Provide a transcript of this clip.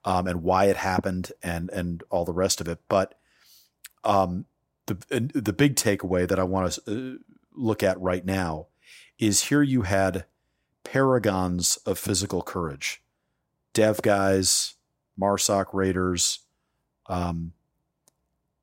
um, and why it happened and and all the rest of it, but. Um, the the big takeaway that I want to look at right now is here. You had paragons of physical courage, dev guys, Marsoc raiders, um,